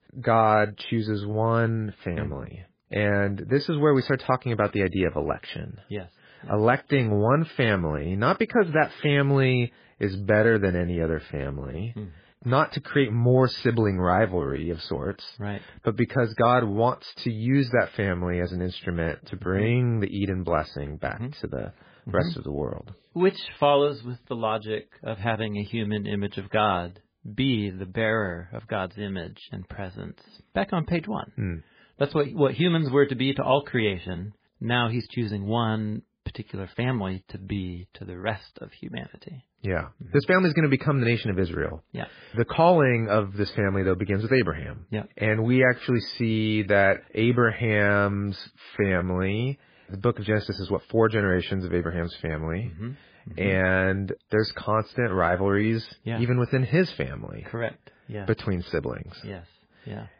God chooses one family, mm. and this is where we start talking about the idea of election. Yes, yeah. electing one family, not because that family is better than any other family, mm. not to create more sibling rivalry of sorts, right? But because God wants to use that family as an instrument to bring mm. the Eden blessing back mm. to the rest of the world, which follows with the logic of having a human image of God be the bearer of God's image and presence back on page one. Mm. That's what what humans were to be to all creation. Now he's choosing one particular family to be to the rest of humanity, yeah. Mm-hmm. This family is going to become the nation of Israel. Yeah, The calling of this family, though, begins with Abraham. yeah, and we actually see that Abraham's family, the book of Genesis is what four generations of Abraham's family mm-hmm. Mm-hmm. and there's constant rivalries yeah. even within his family. Correct. Yes. Between siblings. Yes. Yeah.